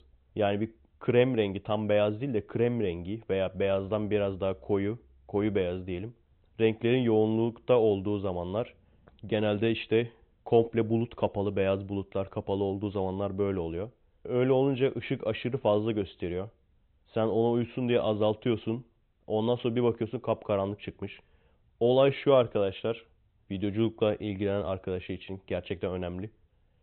yani bir krem rengi tam beyaz değil de krem rengi veya beyazdan biraz daha koyu, koyu beyaz diyelim. Renklerin yoğunlukta olduğu zamanlar genelde işte komple bulut kapalı beyaz bulutlar kapalı olduğu zamanlar böyle oluyor. Öyle olunca ışık aşırı fazla gösteriyor. Sen ona uyusun diye azaltıyorsun. Ondan sonra bir bakıyorsun kap karanlık çıkmış. Olay şu arkadaşlar videoculukla ilgilenen arkadaşı için gerçekten önemli.